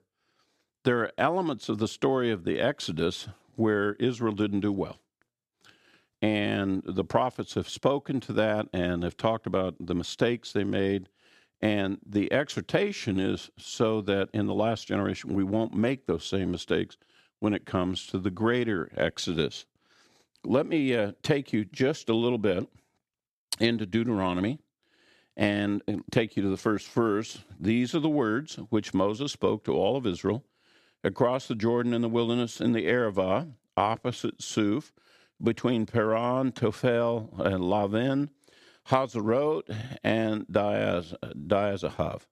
there are elements of the story of the exodus where israel didn't do well and the prophets have spoken to that and have talked about the mistakes they made. And the exhortation is so that in the last generation we won't make those same mistakes when it comes to the greater Exodus. Let me uh, take you just a little bit into Deuteronomy and take you to the first verse. These are the words which Moses spoke to all of Israel across the Jordan in the wilderness in the Erevah, opposite Suf. Between Paran, Tophel, and Lavin, Hazarot, and Diazahav.